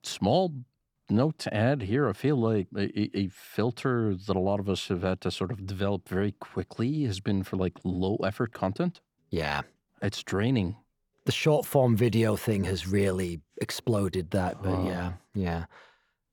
Small note to add here i feel like a, a filter that a lot of us have had to sort of develop very quickly has been for like low effort content yeah it's draining the short form video thing has really exploded that oh. but yeah yeah